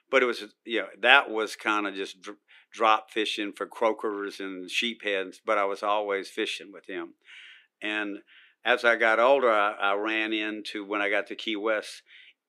but it was you know that was kind of just dr- drop fishing for croakers and sheepheads but I was always fishing with him and as I got older I, I ran into when I got to Key West